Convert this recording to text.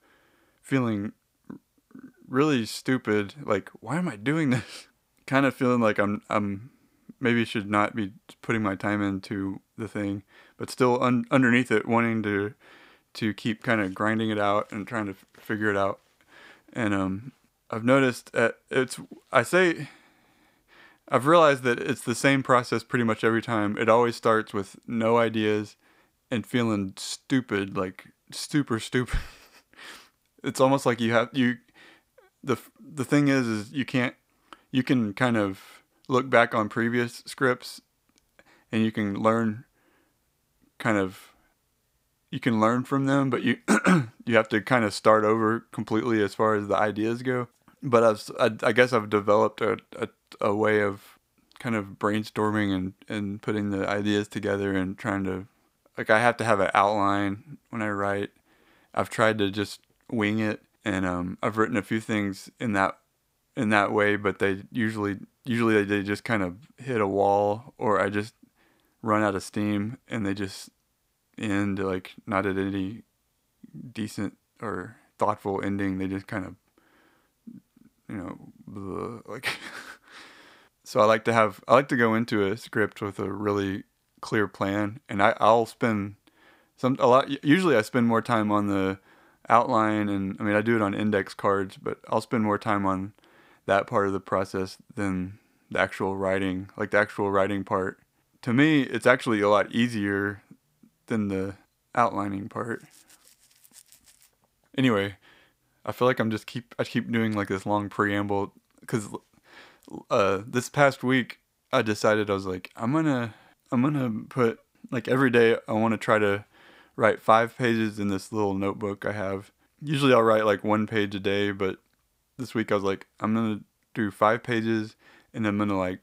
feeling Really stupid. Like, why am I doing this? kind of feeling like I'm. I'm maybe should not be putting my time into the thing, but still, un- underneath it, wanting to to keep kind of grinding it out and trying to f- figure it out. And um, I've noticed that it's. I say, I've realized that it's the same process pretty much every time. It always starts with no ideas, and feeling stupid, like super stupid. it's almost like you have you the the thing is is you can't you can kind of look back on previous scripts and you can learn kind of you can learn from them but you you have to kind of start over completely as far as the ideas go but I've, i i guess i've developed a, a a way of kind of brainstorming and and putting the ideas together and trying to like i have to have an outline when i write i've tried to just wing it and um, I've written a few things in that in that way, but they usually usually they just kind of hit a wall, or I just run out of steam, and they just end like not at any decent or thoughtful ending. They just kind of you know blah, like. so I like to have I like to go into a script with a really clear plan, and I I'll spend some a lot usually I spend more time on the outline and i mean i do it on index cards but i'll spend more time on that part of the process than the actual writing like the actual writing part to me it's actually a lot easier than the outlining part anyway i feel like i'm just keep i keep doing like this long preamble because uh this past week i decided i was like i'm gonna i'm gonna put like every day i want to try to Write five pages in this little notebook I have. Usually, I'll write like one page a day, but this week I was like, I'm gonna do five pages, and I'm gonna like